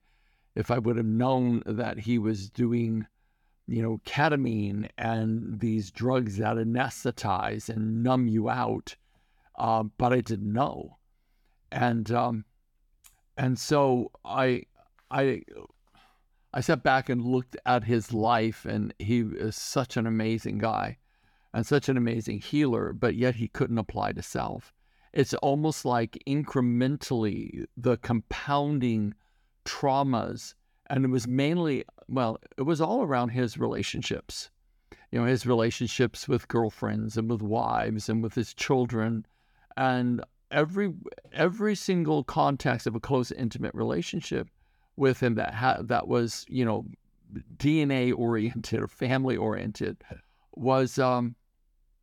If I would have known that he was doing, you know, ketamine and these drugs that anesthetize and numb you out, uh, but I didn't know, and um, and so I I I sat back and looked at his life, and he is such an amazing guy and such an amazing healer, but yet he couldn't apply to self. It's almost like incrementally, the compounding traumas and it was mainly well it was all around his relationships. you know his relationships with girlfriends and with wives and with his children and every every single context of a close intimate relationship with him that ha- that was you know DNA oriented or family oriented was um,